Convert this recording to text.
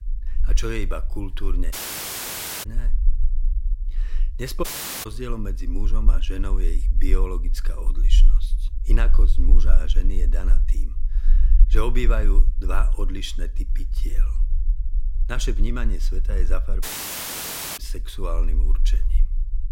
a čo je iba kultúrne podmienené? Nesporným rozdielom medzi mužom a ženou je ich biologická odlišnosť. Inakosť muža a ženy je daná tým, že obývajú dva odlišné typy tiel. Naše vnímanie sveta je zafarbené sexuálnym určením.